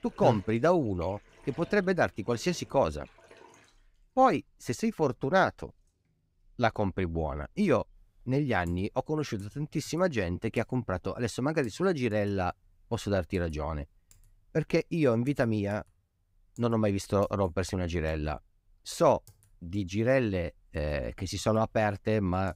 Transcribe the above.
tu compri da uno che potrebbe darti qualsiasi cosa poi se sei fortunato la compri buona io negli anni ho conosciuto tantissima gente che ha comprato adesso magari sulla girella posso darti ragione perché io in vita mia non ho mai visto rompersi una girella So di girelle eh, che si sono aperte ma